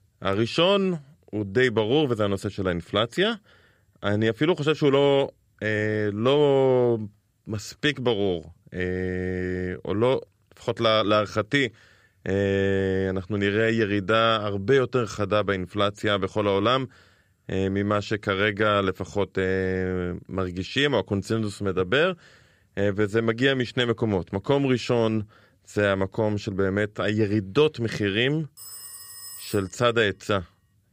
הראשון הוא די ברור, וזה הנושא של האינפלציה. אני אפילו חושב שהוא לא, אה, לא מספיק ברור, אה, או לא, לפחות להערכתי, אנחנו נראה ירידה הרבה יותר חדה באינפלציה בכל העולם ממה שכרגע לפחות מרגישים או הקונסנזוס מדבר וזה מגיע משני מקומות. מקום ראשון זה המקום של באמת הירידות מחירים של צד ההיצע